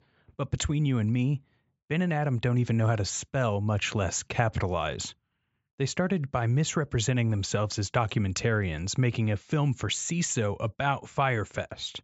but between you and me, ben and adam don't even know how to spell, much less capitalize. they started by misrepresenting themselves as documentarians, making a film for ciso about firefest.